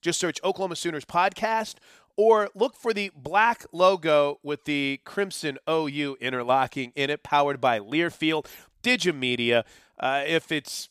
just search Oklahoma Sooners podcast or look for the black logo with the crimson OU interlocking in it powered by Learfield Digimedia uh, if it's